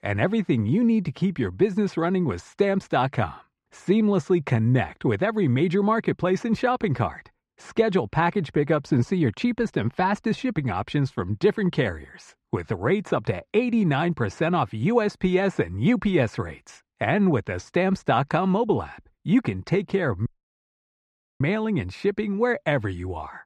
and everything you need to keep your business running with Stamps.com seamlessly connect with every major marketplace and shopping cart. Schedule package pickups and see your cheapest and fastest shipping options from different carriers. With rates up to 89% off USPS and UPS rates. And with the Stamps.com mobile app, you can take care of mailing and shipping wherever you are.